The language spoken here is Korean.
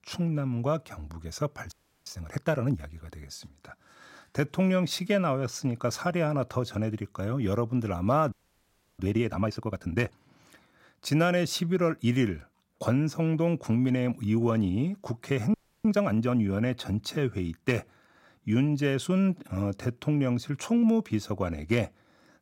충남과 경북에서 발생을 했다라는 이야기가 되겠습니다. 대통령 시계 나왔으니까 사례 하나 더 전해드릴까요? 여러분들 아마 뇌리에 남아있을 것 같은데, 지난해 11월 1일, 권성동 국민의 의원이 국회 행정안전위원회 전체 회의 때 윤재순 대통령실 총무 비서관에게